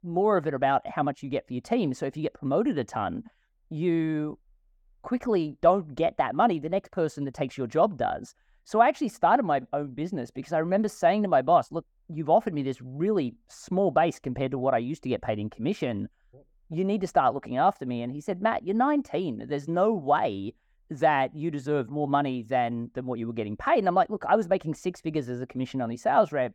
more of it about how much you get for your team. So if you get promoted a ton, you quickly don't get that money. The next person that takes your job does. So I actually started my own business because I remember saying to my boss, look, you've offered me this really small base compared to what I used to get paid in commission. You need to start looking after me. And he said, Matt, you're 19. There's no way that you deserve more money than than what you were getting paid. And I'm like, look, I was making six figures as a commission on only sales rep.